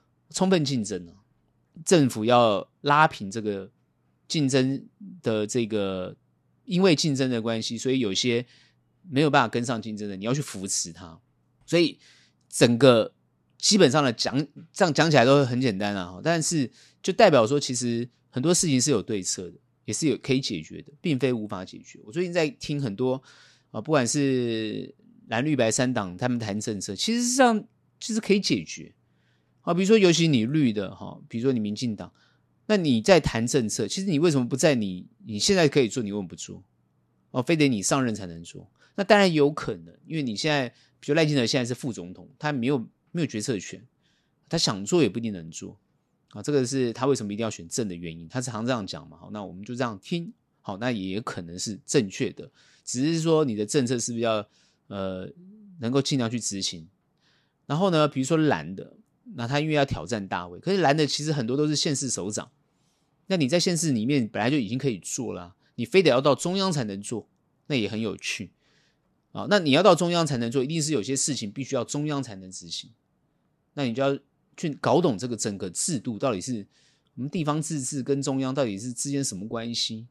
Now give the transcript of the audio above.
充分竞争政府要拉平这个竞争的这个，因为竞争的关系，所以有些没有办法跟上竞争的，你要去扶持它，所以整个基本上的讲，这样讲起来都是很简单啊，但是就代表说，其实很多事情是有对策的，也是有可以解决的，并非无法解决。我最近在听很多。不管是蓝绿白三党，他们谈政策，其实上其实可以解决。啊，比如说，尤其你绿的哈，比如说你民进党，那你在谈政策，其实你为什么不在你你现在可以做，你问不做？哦，非得你上任才能做？那当然有可能，因为你现在，比如赖清德现在是副总统，他没有没有决策权，他想做也不一定能做。啊，这个是他为什么一定要选政的原因，他是常这样讲嘛好。那我们就这样听。好，那也可能是正确的，只是说你的政策是不是要，呃，能够尽量去执行。然后呢，比如说蓝的，那他因为要挑战大卫，可是蓝的其实很多都是县市首长，那你在县市里面本来就已经可以做了、啊，你非得要到中央才能做，那也很有趣。啊，那你要到中央才能做，一定是有些事情必须要中央才能执行，那你就要去搞懂这个整个制度到底是我们地方自治跟中央到底是之间什么关系。